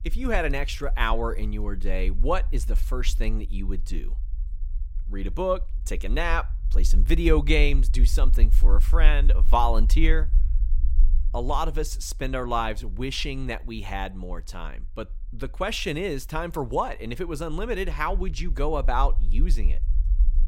If you had an extra hour in your day, what is the first thing that you would do? Read a book, take a nap, play some video games, do something for a friend, volunteer. A lot of us spend our lives wishing that we had more time. But the question is, time for what? And if it was unlimited, how would you go about using it?